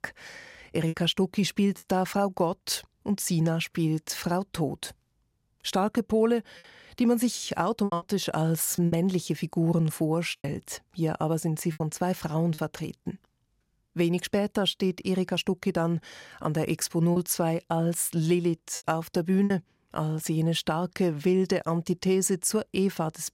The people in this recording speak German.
Erika Stucki spielt da Frau Gott und Sina spielt Frau Tod. Starke Pole, die man sich automatisch als männliche Figuren vorstellt, hier aber sind sie von zwei Frauen vertreten. Wenig später steht Erika Stucki dann an der Expo 02 als Lilith auf der Bühne, als jene starke, wilde Antithese zur Eva des